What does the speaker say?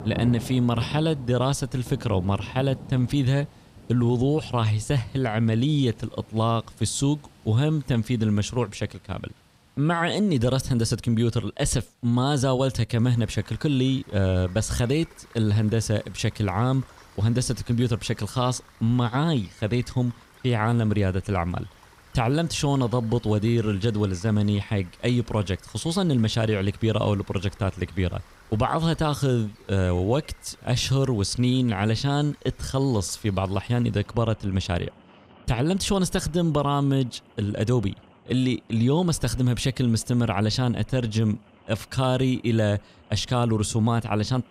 لان في مرحله دراسه الفكره ومرحله تنفيذها الوضوح راح يسهل عمليه الاطلاق في السوق وهم تنفيذ المشروع بشكل كامل. مع اني درست هندسه كمبيوتر للاسف ما زاولتها كمهنه بشكل كلي، بس خذيت الهندسه بشكل عام وهندسة الكمبيوتر بشكل خاص معاي خذيتهم في عالم ريادة الأعمال تعلمت شلون أضبط ودير الجدول الزمني حق أي بروجكت خصوصا المشاريع الكبيرة أو البروجكتات الكبيرة وبعضها تاخذ وقت أشهر وسنين علشان تخلص في بعض الأحيان إذا كبرت المشاريع تعلمت شلون أستخدم برامج الأدوبي اللي اليوم أستخدمها بشكل مستمر علشان أترجم أفكاري إلى أشكال ورسومات علشان